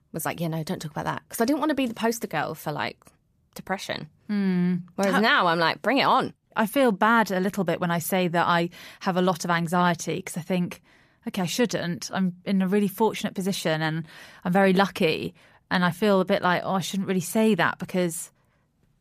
was like, you yeah, know, don't talk about that. Because I didn't want to be the poster girl for like depression. Mm. Whereas I- now I'm like, bring it on. I feel bad a little bit when I say that I have a lot of anxiety because I think. Okay, I shouldn't. I'm in a really fortunate position and I'm very lucky and I feel a bit like, Oh, I shouldn't really say that